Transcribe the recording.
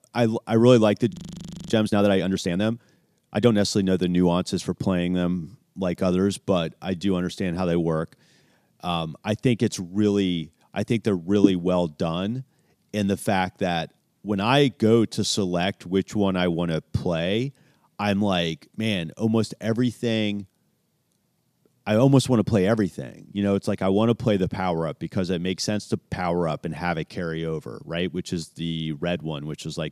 I I really like the gems now that I understand them. I don't necessarily know the nuances for playing them like others, but I do understand how they work. Um, I think it's really. I think they're really well done. In the fact that when I go to select which one I want to play, I'm like, man, almost everything. I almost want to play everything. You know, it's like I want to play the power up because it makes sense to power up and have it carry over, right? Which is the red one, which is